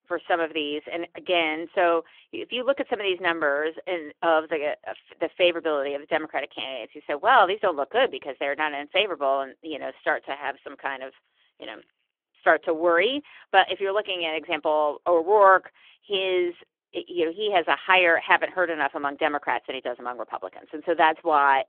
for some of these and again so if you look at some of these numbers and of the uh, f- the favorability of the democratic candidates you say well these don't look good because they're not unfavorable and you know start to have some kind of you know start to worry but if you're looking at example O'Rourke his you know he has a higher haven't heard enough among democrats than he does among republicans and so that's why